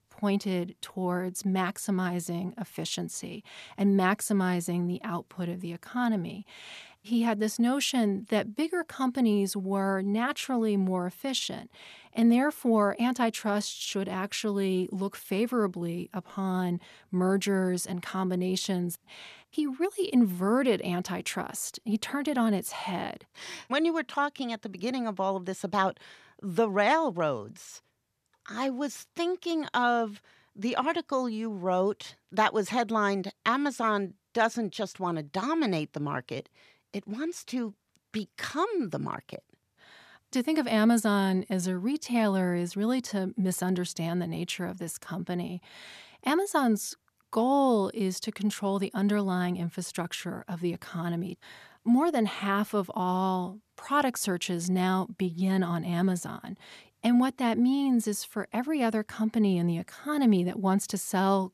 Pointed towards maximizing efficiency and maximizing the output of the economy. He had this notion that bigger companies were naturally more efficient, and therefore antitrust should actually look favorably upon mergers and combinations. He really inverted antitrust, he turned it on its head. When you were talking at the beginning of all of this about the railroads, I was thinking of the article you wrote that was headlined, Amazon doesn't just want to dominate the market, it wants to become the market. To think of Amazon as a retailer is really to misunderstand the nature of this company. Amazon's goal is to control the underlying infrastructure of the economy. More than half of all product searches now begin on Amazon. And what that means is for every other company in the economy that wants to sell